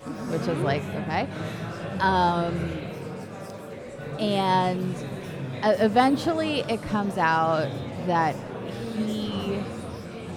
which is like okay. Um, and uh, eventually, it comes out that he